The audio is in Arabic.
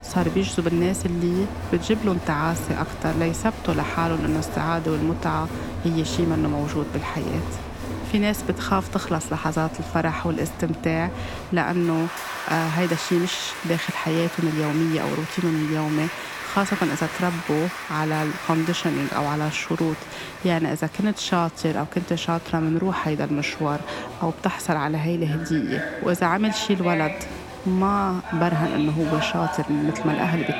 صار بيجذب الناس اللي بتجيب لهم تعاسه اكثر ليثبتوا لحالهم أن السعاده والمتعه هي شيء منه موجود بالحياه. في ناس بتخاف تخلص لحظات الفرح والاستمتاع لانه آه هيدا الشيء مش داخل حياتهم اليوميه او روتينهم اليومي خاصه اذا تربوا على الكوندشنينج او على الشروط يعني اذا كنت شاطر او كنت شاطره من روح هيدا المشوار او بتحصل على هي الهديه واذا عمل شيء الولد ما برهن انه هو شاطر مثل ما الاهل